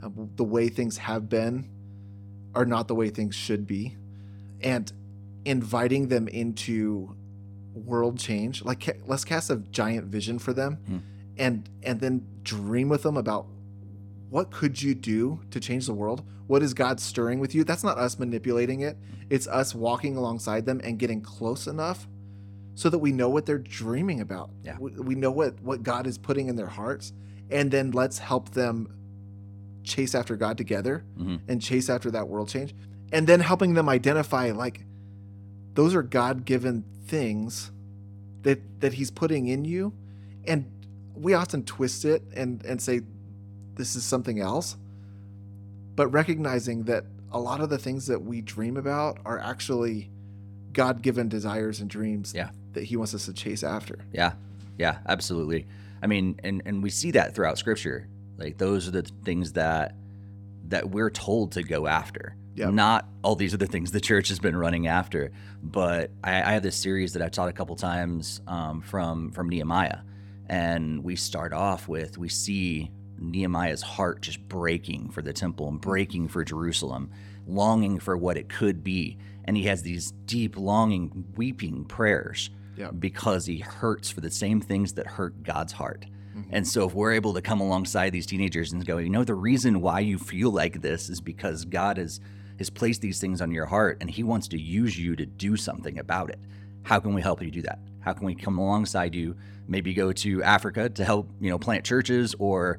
the way things have been are not the way things should be, and inviting them into world change like let's cast a giant vision for them mm. and and then dream with them about what could you do to change the world what is god stirring with you that's not us manipulating it mm. it's us walking alongside them and getting close enough so that we know what they're dreaming about yeah. we, we know what, what god is putting in their hearts and then let's help them chase after god together mm-hmm. and chase after that world change and then helping them identify like those are God given things that, that he's putting in you. And we often twist it and, and say, this is something else, but recognizing that a lot of the things that we dream about are actually God given desires and dreams yeah. that he wants us to chase after. Yeah, yeah, absolutely. I mean, and, and we see that throughout scripture, like those are the things that, that we're told to go after. Yep. not all these other things the church has been running after, but I, I have this series that I've taught a couple times um, from from Nehemiah and we start off with we see Nehemiah's heart just breaking for the temple and breaking for Jerusalem, longing for what it could be and he has these deep longing, weeping prayers yep. because he hurts for the same things that hurt God's heart. Mm-hmm. And so if we're able to come alongside these teenagers and go, you know the reason why you feel like this is because God is, has placed these things on your heart and he wants to use you to do something about it. How can we help you do that? How can we come alongside you, maybe go to Africa to help, you know, plant churches or